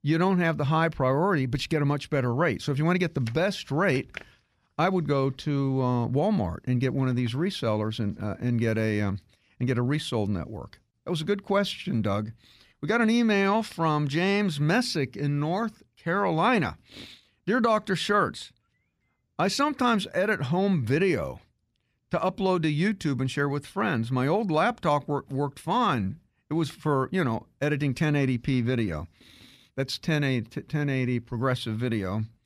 you don't have the high priority but you get a much better rate so if you want to get the best rate i would go to uh, walmart and get one of these resellers and, uh, and get a um, and get a resold network that was a good question, Doug. We got an email from James Messick in North Carolina. Dear Dr. Schertz, I sometimes edit home video to upload to YouTube and share with friends. My old laptop work, worked fine. It was for, you know, editing 1080p video. That's 1080, 1080 progressive video,